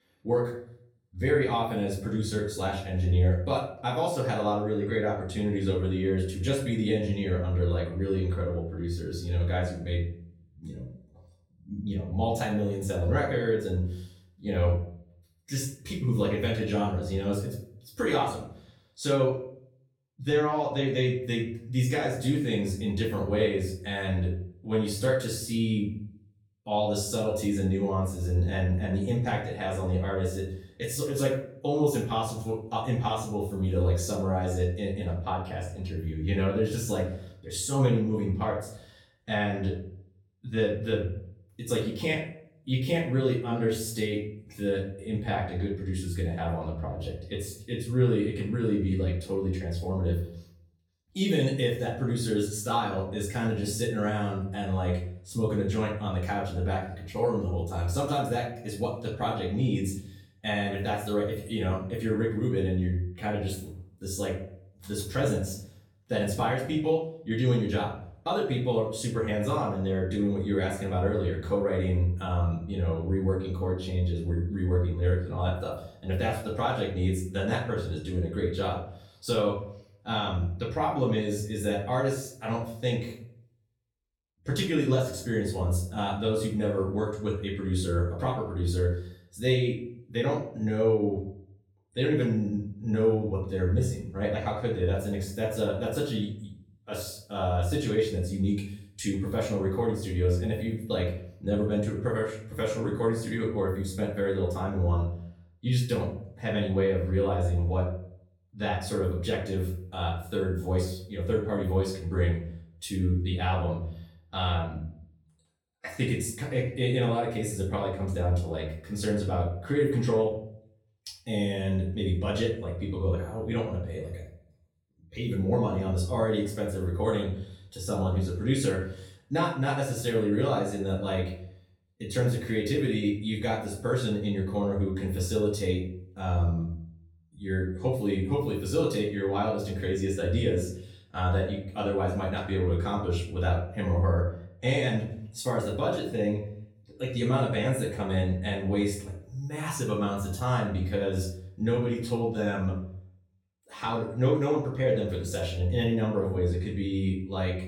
work very often as producer slash engineer but i've also had a lot of really great opportunities over the years to just be the engineer under like really incredible producers you know guys who've made you know you know multi-million selling records and you know just people who've like invented genres you know it's it's, it's pretty awesome so they're all they they they these guys do things in different ways and when you start to see all the subtleties and nuances and and, and the impact it has on the artist it it's it's like almost impossible uh, impossible for me to like summarize it in, in a podcast interview you know there's just like there's so many moving parts and the the it's like you can't you can't really understate the impact a good producer is going to have on the project it's it's really it can really be like totally transformative even if that producer's style is kind of just sitting around and like smoking a joint on the couch in the back of the control room the whole time sometimes that is what the project needs and if that's the right if you know if you're Rick Rubin and you're kind of just this like this presence that inspires people you're doing your job other people are super hands-on and they're doing what you were asking about earlier co-writing um, you know reworking chord changes re- reworking lyrics and all that stuff and if that's what the project needs then that person is doing a great job so um, the problem is is that artists i don't think particularly less experienced ones uh, those who've never worked with a producer a proper producer they they don't know they don't even know what they're missing right like how could they that's an ex- that's a that's such a a uh, situation that's unique to professional recording studios and if you've like never been to a prof- professional recording studio or if you've spent very little time in one you just don't have any way of realizing what that sort of objective uh third voice you know third party voice can bring to the album um i think it's in a lot of cases it probably comes down to like concerns about creative control and maybe budget like people go like oh we don't want to pay like a pay even more money on this already expensive recording to someone who's a producer not not necessarily realizing that like in terms of creativity you've got this person in your corner who can facilitate um your hopefully hopefully facilitate your wildest and craziest ideas uh, that you otherwise might not be able to accomplish without him or her and as far as the budget thing like the amount of bands that come in and waste like massive amounts of time because nobody told them how to, No, no one prepared them for the session in, in any number of ways. It could be like,